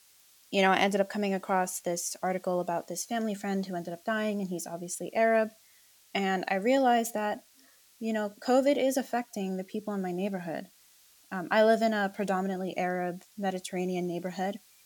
you know i ended up coming across this article about this family friend who ended up dying and he's obviously arab and i realized that you know covid is affecting the people in my neighborhood um, i live in a predominantly arab mediterranean neighborhood